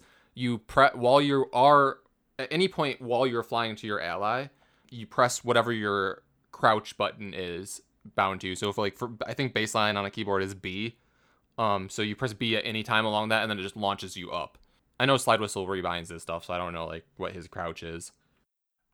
you prep while you are at any point while you're flying to your ally, you press whatever your crouch button is bound to. So if like for I think baseline on a keyboard is B. Um, so you press b at any time along that and then it just launches you up i know slide whistle rebinds this stuff so i don't know like what his crouch is